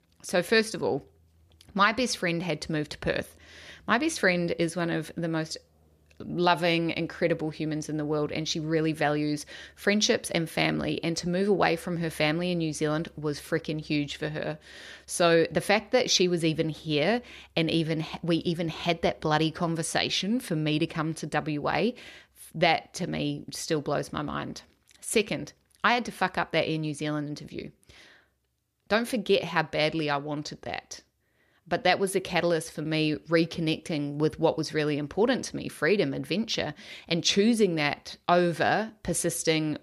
so first of all my best friend had to move to perth my best friend is one of the most loving incredible humans in the world and she really values friendships and family and to move away from her family in new zealand was freaking huge for her so the fact that she was even here and even we even had that bloody conversation for me to come to wa that to me still blows my mind second i had to fuck up that air new zealand interview don't forget how badly i wanted that but that was a catalyst for me reconnecting with what was really important to me freedom adventure and choosing that over persisting